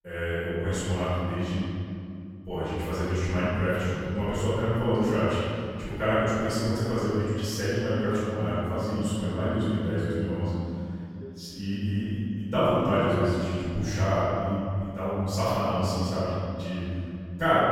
É, eu conheço o Monark desde... Porra, a gente fazia Sim. vídeo de Minecraft junto. Uma pessoa até Sim. falou no chat. Tipo, caraca, eu te conheci quando você fazia vídeo de série de Minecraft com o Monarca. Eu fazia isso com ele lá em 2010, 2011. E, e, e dá vontade, às vezes, de, de puxar e, e dar um safanão, assim, sabe? De. de Cara,